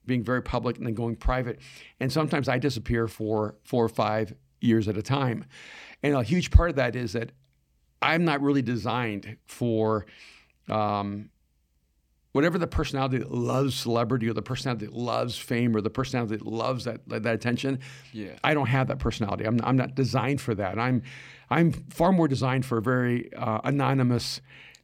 being very public and then going private, and sometimes I disappear for four or five years at a time, and a huge part of that is that I'm not really designed for um, whatever the personality that loves celebrity or the personality that loves fame or the personality that loves that that attention. Yeah, I don't have that personality. I'm, I'm not designed for that. I'm I'm far more designed for a very uh, anonymous.